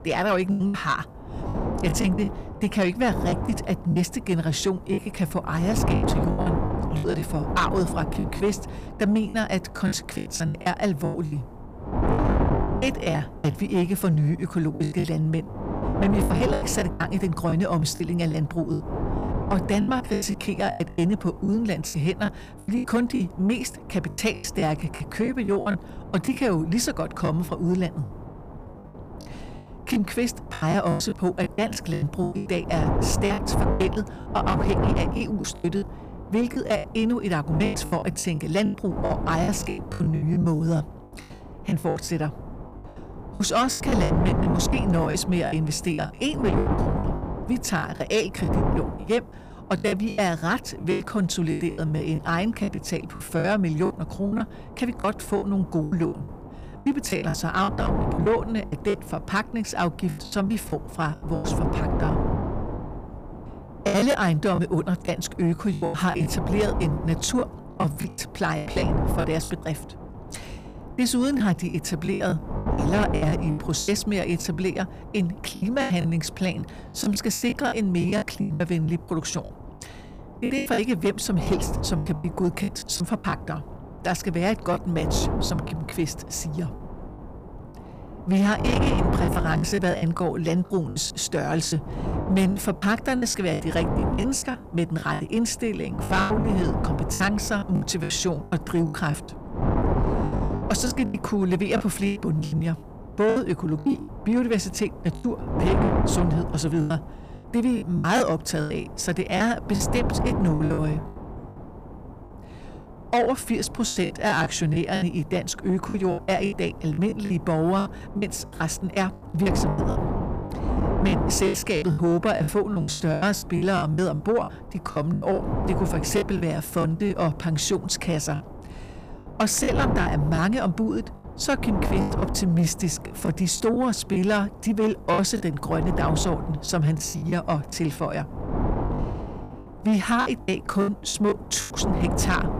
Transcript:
Det er der jo ikke nogen, der har. Jeg tænkte, det kan jo ikke være rigtigt, at næste generation ikke kan få ejerskab til jorden, lyder det for arvet fra Kim Kvist, der mener, at konsekvenserne er alvorlige. Et er, at vi ikke får nye økologiske landmænd. Men vi får heller ikke sat i gang i den grønne omstilling af landbruget, og Danmark risikerer at ende på udenlandske hænder, fordi kun de mest kapitalstærke kan købe jorden, og de kan jo lige så godt komme fra udlandet. Kim Kvist peger også på, at dansk landbrug i dag er stærkt forgældet og afhængig af EU-støttet, hvilket er endnu et argument for at tænke landbrug og ejerskab på nye måder. Han fortsætter. Hos os kan landmændene måske nøjes med at investere 1 million kroner, vi tager realkreditlån hjem, og da vi er ret velkonsolideret med en egenkapital på 40 millioner kroner, kan vi godt få nogle gode lån. Vi betaler så afdragende på lånene af den forpakningsafgift, som vi får fra vores forpagtere. Alle ejendomme under Dansk Økojord har etableret en natur- og vildt plejeplan for deres bedrift. Desuden har de etableret eller er i proces med at etablere en klimahandlingsplan, som skal sikre en mere klimavenlig produktion. Det er derfor ikke hvem som helst, som kan blive godkendt som forpagter. Der skal være et godt match, som Kim Kvist siger. Vi har ikke en præference, hvad angår landbrugenes størrelse, men forpagterne skal være de rigtige mennesker med den rette indstilling, faglighed, kompetencer, motivation og drivkraft. Og så skal de kunne levere på flere bundlinjer. Både økologi, biodiversitet, natur, penge, sundhed osv. Det er vi meget optaget af, så det er bestemt et nåleøje. Over 80 procent af aktionærerne i dansk økojord er i dag almindelige borgere, mens resten er virksomheder. Men selskabet håber at få nogle større spillere med ombord de kommende år. Det kunne for eksempel være fonde og pensionskasser. Og selvom der er mange ombudet, så er Kim Kvist optimistisk, for de store spillere, de vil også den grønne dagsorden, som han siger og tilføjer. Vi har i dag kun små 1000 hektar